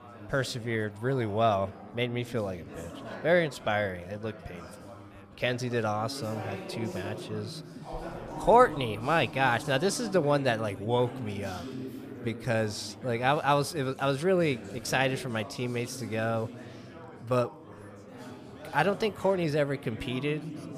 persevered really well. Made me feel like a bitch. Very inspiring. It looked painful. Kenzie did awesome. Had two matches. Courtney, my gosh! Now this is the one that like woke me up because like I, I was, it was I was really excited for my teammates to go, but I don't think Courtney's ever competed,